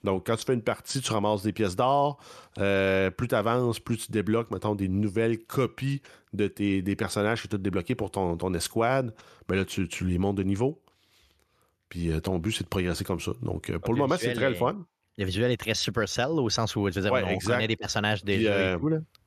Donc, quand tu fais une partie, tu ramasses des pièces d'or. Euh, plus tu avances, plus tu débloques, mettons, des nouvelles copies de tes, des personnages qui tu as débloqués pour ton, ton escouade. Mais ben, là, tu, tu les montes de niveau. Puis, ton but, c'est de progresser comme ça. Donc, pour okay, le moment, c'est aller, très le fun. Le visuel est très Supercell, au sens où tu veux dire, ouais, on exact. connaît des personnages des... Pis, jeux tout, euh,